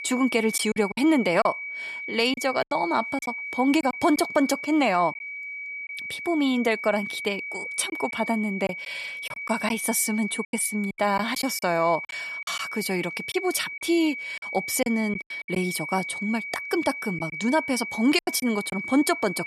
주근깨를 지우려고 했는데요 레이저가 너무 아파서 번개가 번쩍번쩍했네요. 피부 미인 될 거란 기대 꾹 참고 받았는데 효과가 있었으면 좋겠습니다 하셨어요. 아 그저 이렇게 피부 잡티 없애는 레이저가 정말 따끔따끔 막눈 앞에서 번개가 치는 것처럼